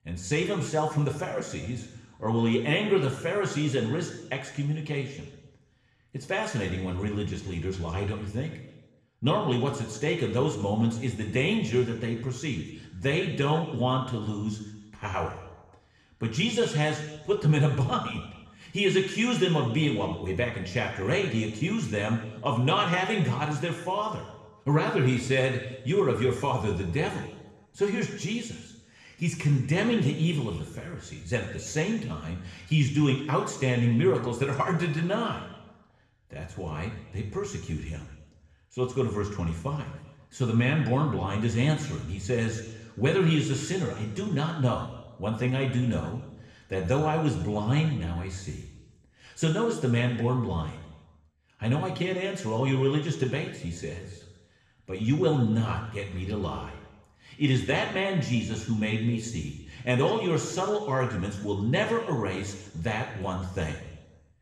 and save himself from the Pharisees, or will he anger the Pharisees and risk excommunication? It's fascinating when religious leaders lie, don't you think? Normally, what's at stake in those moments is the danger that they perceive. They don't want to lose power. But Jesus has put them in a bind. He has accused them of being, well, way back in chapter 8, he accused them of not having God as their father. Rather, he said, You are of your father, the devil. So here's Jesus. He's condemning the evil of the Pharisees. And at the same time, he's doing outstanding miracles that are hard to deny. That's why they persecute him. So let's go to verse 25. So the man born blind is answering. He says, Whether he is a sinner, I do not know. One thing I do know, that though I was blind, now I see. So notice the man born blind. I know I can't answer all your religious debates, he says, but you will not get me to lie. It is that man, Jesus, who made me see, and all your subtle arguments will never erase that one thing.